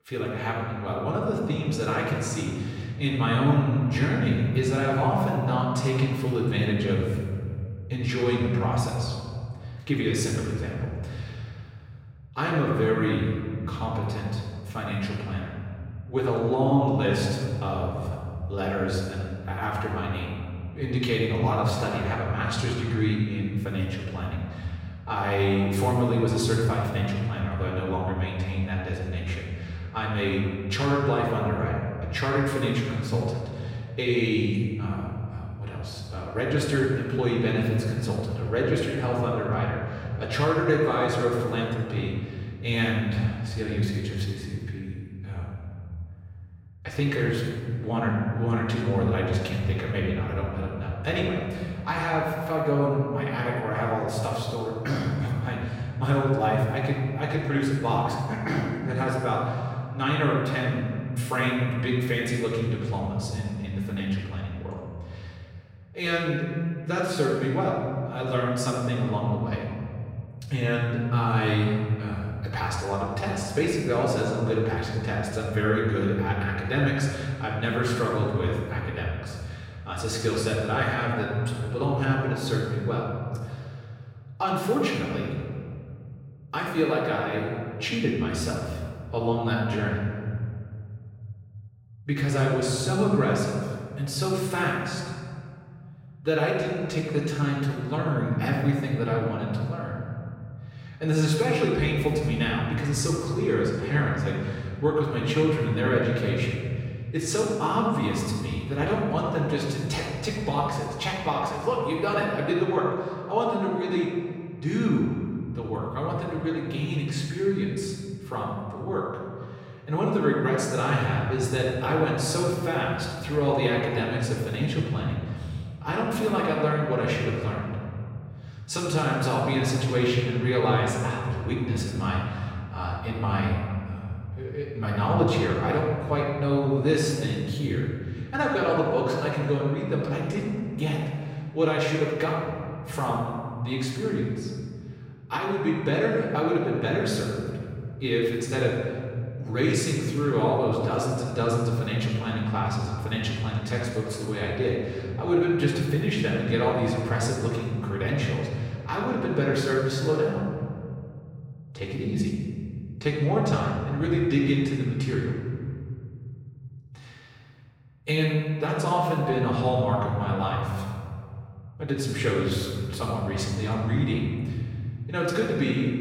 feel like I haven't done well one of the themes that I can see in my own journey is that I've often not taken full advantage of enjoying the process I'll give you a simple example I am a very competent financial planner with a long list of letters and after my name indicating a lot of study. I have a master's degree in financial planning. I formerly was a certified financial planner, although I no longer maintain that designation. I'm a chartered life underwriter, a chartered financial consultant, a, uh, what else? A registered employee benefits consultant, a registered health underwriter, a chartered advisor of philanthropy, and CLU, CHFC CFP, um, I think there's one or one or two more that I just can't think of maybe not I don't I don't know anyway i have if i go in my attic where i have all the stuff stored of my my old life i could i could produce a box that has about 9 or 10 framed big fancy looking diplomas in in the financial planning world and that served me well i learned something along the way and i uh, I passed a lot of tests. Basically, all it says is I'm good at passing tests. I'm very good at academics. I've never struggled with academics. Uh, it's a skill set that I have that some people don't have, but it served me well. Unfortunately, I feel like I cheated myself along that journey because I was so aggressive and so fast that I didn't take the time to learn everything that I wanted to learn. And this is especially painful to me now because it's so clear as a parent, as I work with my children and their education, it's so obvious to me that I don't want them just to tick boxes, check boxes. Look, you've done it. I did the work. I want them to really do the work. I want them to really gain experience from the work. And one of the regrets that I have is that I went so fast through all the academics of financial planning, I don't feel like I learned what I should have learned sometimes i'll be in a situation and realize ah, there's a weakness in my uh, in my uh, in my knowledge here i don't quite know this thing here and i've got all the books and i can go and read them but i didn't get what i should have gotten from the experience i would be better i would have been better served if instead of racing through all those dozens and dozens of financial planning classes and financial planning textbooks the way I did, I would have been just to finish them and get all these impressive looking credentials, I would have been better served to slow down, take it easy, take more time, and really dig into the material. And that's often been a hallmark of my life. I did some shows somewhat recently on reading. You know, it's good to be